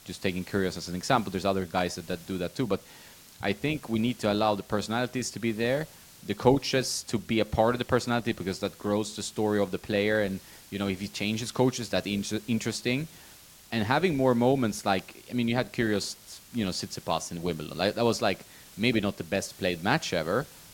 Just taking Curious as an example, there's other guys that, that do that too. But I think we need to allow the personalities to be there, the coaches to be a part of the personality because that grows the story of the player. And, you know, if he changes coaches, that's interesting. And having more moments like, I mean, you had Curious, you know, Sitsipas in Wimbledon. That was like maybe not the best played match ever.